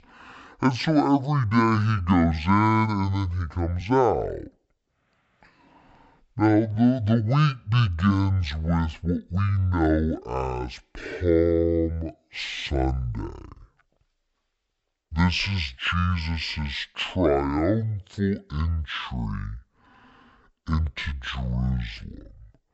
and so every day he goes in and then he comes out now the, the week begins with what we know as palm sunday this is jesus's triumphal entry into jerusalem